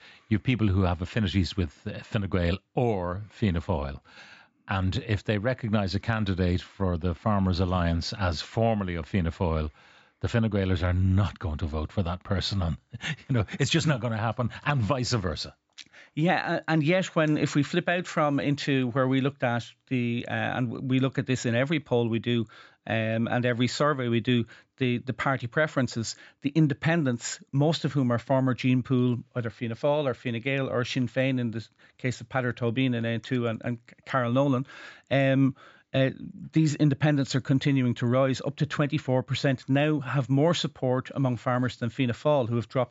you've people who have affinities with uh, finegrail or Fenofoil and if they recognize a candidate for the Farmers Alliance as formerly of Fenofoil the finegrailers are not going to vote for that person on, you know it's just not going to happen and vice versa yeah, and yet when if we flip out from into where we looked at the uh, and we look at this in every poll we do um, and every survey we do the the party preferences the independents most of whom are former Jean Poole either Fianna Fail or Fianna Gael or Sinn Fein in the case of Paddy Tobin in A2 and A2 and Carol Nolan. Um, uh, these independents are continuing to rise. Up to twenty four percent now have more support among farmers than Fianna Fail, who have